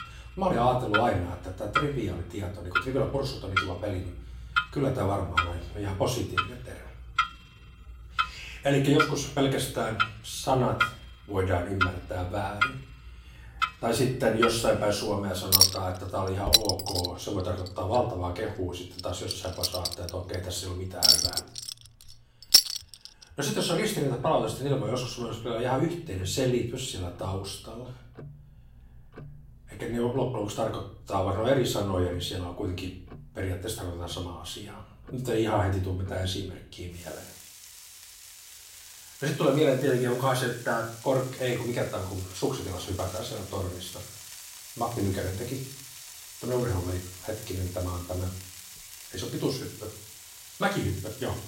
Mä olin ajatellut aina, että tämä triviaali tieto. Niin kuin trivialla on niin kiva peli, niin kyllä tämä varmaan on ihan positiivinen termi. Eli joskus pelkästään sanat voidaan ymmärtää väärin. Tai sitten jossain päin Suomea sanotaan, että tämä oli ihan ok, se voi tarkoittaa valtavaa kehua, sitten taas jossain voi saattaa, että okei, tässä ei ole mitään hyvää. No sitten jos on ristiriita palautetta, niin niillä voi joskus olla ihan yhteinen selitys siellä taustalla. Ehkä ne loppujen lopuksi tarkoittaa, vaikka ne on eri sanoja, niin siellä on kuitenkin periaatteessa tarkoitetaan sama asiaa. Nyt ei ihan heti tule mitään esimerkkiä mieleen. No sitten tulee mieleen tietenkin, onkohan se, että tämä kork, ei kun mikä tämä on, kun suksetilassa hypätään siellä tornista. Matti Nykänen teki. Tämmöinen urheilu hetkinen, tämä on tämä, ei se ole pituushyppy. Mäkihyppy, joo.